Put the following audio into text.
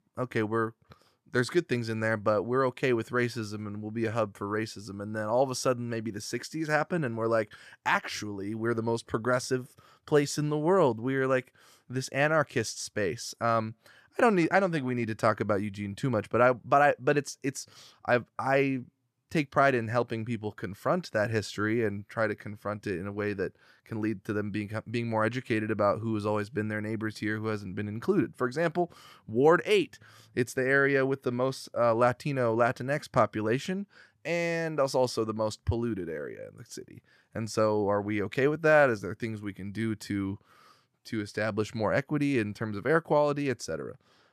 okay we're there's good things in there but we're okay with racism and we'll be a hub for racism and then all of a sudden maybe the 60s happen and we're like actually we're the most progressive place in the world we're like this anarchist space um I don't need I don't think we need to talk about Eugene too much but I but I but it's it's I've I take pride in helping people confront that history and try to confront it in a way that can lead to them being being more educated about who has always been their neighbors here who hasn't been included. For example, Ward 8, it's the area with the most uh, Latino Latinx population and also the most polluted area in the city. And so are we okay with that? Is there things we can do to to establish more equity in terms of air quality, etc.